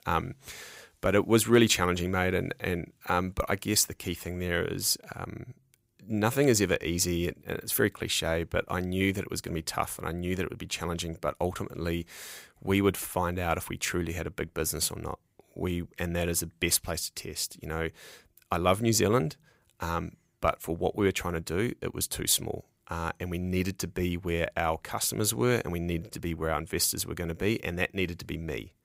Um, but it was really challenging, mate. And and um, but I guess the key thing there is um, nothing is ever easy, and it's very cliche. But I knew that it was going to be tough, and I knew that it would be challenging. But ultimately, we would find out if we truly had a big business or not. We and that is the best place to test. You know. I love New Zealand, um, but for what we were trying to do, it was too small. Uh, and we needed to be where our customers were and we needed to be where our investors were going to be. And that needed to be me.